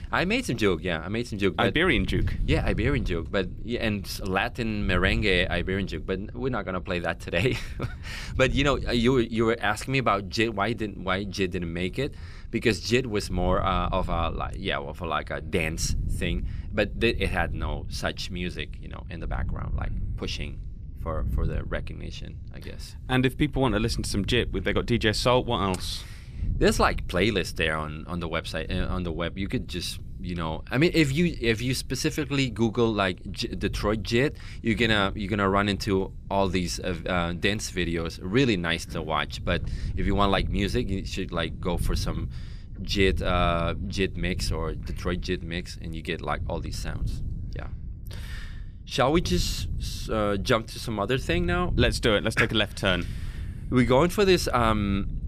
I made some joke, yeah. I made some joke. But, Iberian joke. Yeah, Iberian joke. But yeah, and Latin merengue, Iberian joke. But we're not gonna play that today. but you know, you you were asking me about jit. Why didn't why jit didn't make it? Because jit was more uh, of a like yeah, well, of a like a dance thing. But they, it had no such music, you know, in the background, like pushing for for the recognition, I guess. And if people want to listen to some jit, they got DJ Salt. What else? There's like playlist there on, on the website on the web. You could just you know I mean if you if you specifically Google like Detroit Jit, you're mm-hmm. gonna you're gonna run into all these uh, uh, dance videos. Really nice to watch. But if you want like music, you should like go for some Jit uh, Jit mix or Detroit Jit mix, and you get like all these sounds. Yeah. Shall we just uh, jump to some other thing now? Let's do it. Let's take a left turn. We're going for this. um